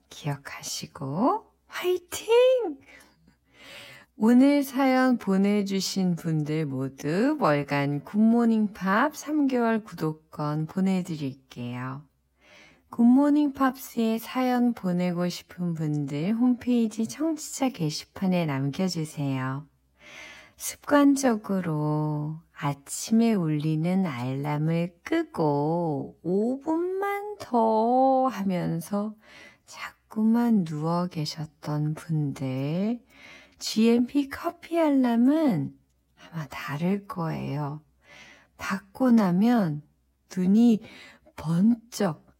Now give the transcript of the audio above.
기억하시고 화이팅! 오늘 사연 보내주신 분들 모두 월간 굿모닝 팝 3개월 구독권 보내드릴게요. 굿모닝 팝스의 사연 보내고 싶은 분들 홈페이지 청취자 게시판에 남겨주세요. 습관적으로 아침에 울리는 알람을 끄고 5분만 더 하면서 자꾸만 누워 계셨던 분들 GMP 커피 알람은 아마 다를 거예요. 받고 나면. 눈이 번쩍,